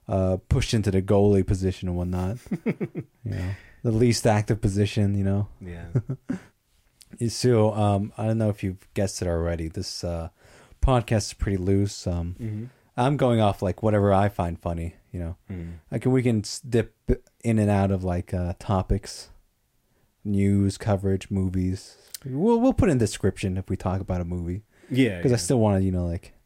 uh, pushed into the goalie position and whatnot, you know, the least active position, you know. Yeah. so, um, I don't know if you've guessed it already. This uh, podcast is pretty loose. Um, mm-hmm. I'm going off like whatever I find funny, you know. Mm. I can, we can dip in and out of like uh, topics, news coverage, movies. We'll we'll put in description if we talk about a movie. Yeah. Because yeah. I still want to, you know, like,